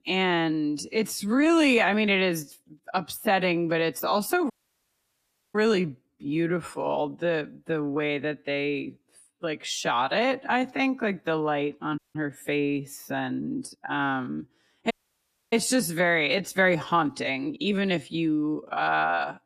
and it's really, I mean, it is upsetting, but it's also really beautiful. the The way that they like shot it, I think, like the light on her face, and um, it's just very, it's very haunting. Even if you uh,